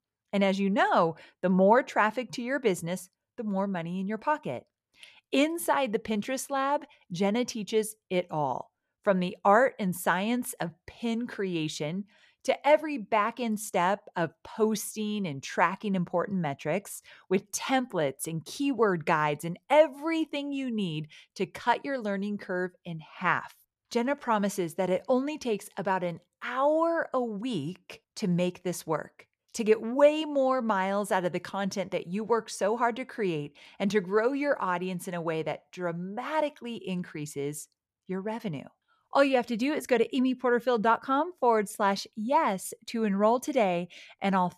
And as you know, the more traffic to your business, the more money in your pocket. Inside the Pinterest lab, Jenna teaches it all from the art and science of pin creation to every back end step of posting and tracking important metrics with templates and keyword guides and everything you need to cut your learning curve in half. Jenna promises that it only takes about an hour a week to make this work, to get way more miles out of the content that you work so hard to create and to grow your audience in a way that dramatically increases your revenue. All you have to do is go to emiporterfield.com forward slash yes to enroll today, and I'll